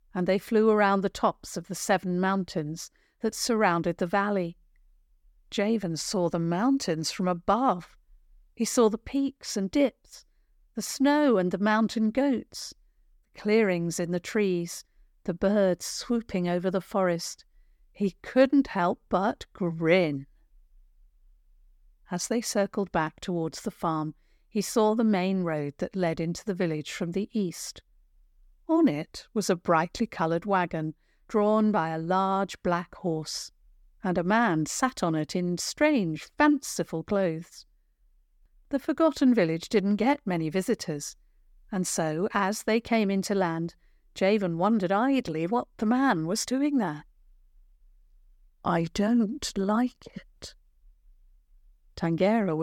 and they flew around the tops of the seven mountains that surrounded the valley. Javen saw the mountains from above. He saw the peaks and dips, the snow and the mountain goats, the clearings in the trees, the birds swooping over the forest. He couldn't help but grin. As they circled back towards the farm, he saw the main road that led into the village from the east. On it was a brightly coloured wagon, drawn by a large black horse, and a man sat on it in strange, fanciful clothes. The forgotten village didn't get many visitors, and so as they came into land, Javen wondered idly what the man was doing there. I don't like it. Tangera